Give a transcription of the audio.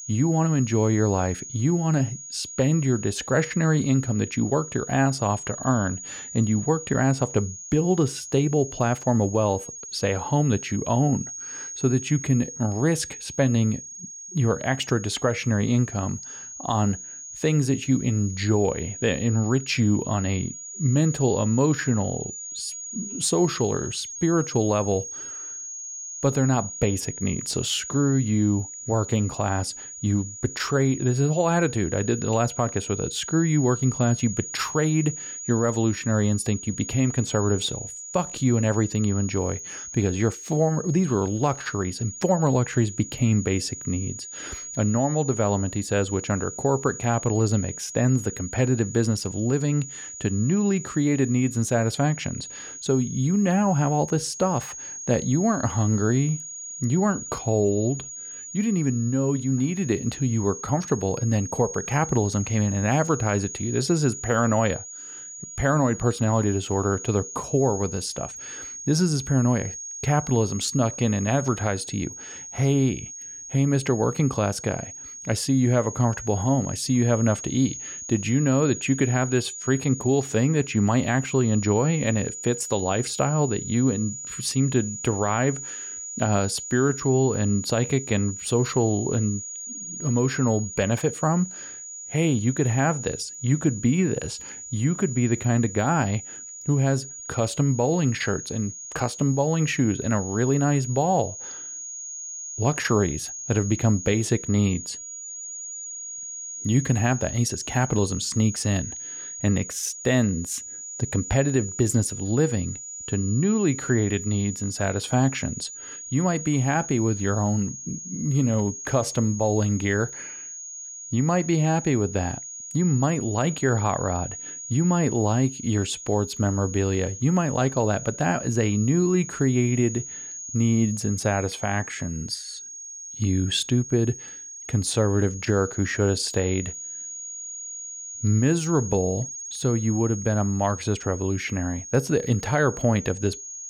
you want to enjoy your life you want to spend your discretionary income that you worked your ass off to earn and you worked your ass off to build a stable platform of wealth say a home that you own so that you can risk spending your extra discretionary income on things that you enjoy that enrich you on a mental emotional S- social or spiritual level, but they're not basic needs. So screw you. Working class, you betrayed. This is a whole attitude. I did the last podcast with a Screw you, working class. You betrayed your revolutionary instinct. You became conservative. So fuck you and everything you enjoy, because your former these were luxuries and former luxuries became basic needs, a normal development. He says, which under corporate capitalism extends the competitive business of living to newly created needs and satisfactions. So you now have all this stuff that you weren't hungry, you weren't cold. You didn't even know you needed it until you were comfortable and then corporate capitalism came in and advertised it to you. This is his paranoia. Paranoid personality disorder to the core with this stuff. This is his paranoia. Capitalism snuck in and advertised to you, "Hey, hey, Mr. working class guy. I see you have a comfortable home. I see you have enough to eat. Did you know that you could have this freaking cool thing that you might actually enjoy and it fits the lifestyle that you and seem to derive" Uh, spiritual and psychic and social and emotional benefit from. Hey, you could have this. You could be this. You could be the kind of guy who has custom bowling shirts and custom bowling shoes and a really nice ball. Luxuries that have become basic needs. You can have that. He says capitalism sneaks in and extends the competitive business of living. To newly created needs and satisfactions. You might be happy with your own, you know, custom bowling gear. You might be happy with that. You might like your hot rod. You might like your sports memorabilia. You might like all that, but that is a newly created needs and satisfactions. You stupid conservative jerk who should have stayed miserable. So, you would have been a Marxist revolutionary. That's the entire point of this